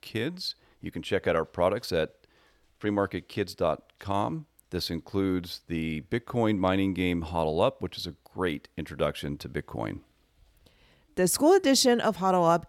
Kids. You can check out our products at freemarketkids.com. This includes the Bitcoin mining game Huddle Up, which is a great introduction to Bitcoin. The school edition of Huddle Up